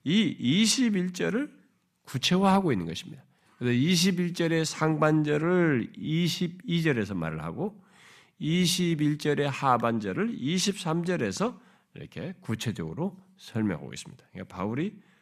이 21절을 구체화하고 있는 것입니다. 그래서 21절의 상반절을 22절에서 말을 하고 21절의 하반절을 23절에서 이렇게 구체적으로 설명하고 있습니다. 그러니까 바울이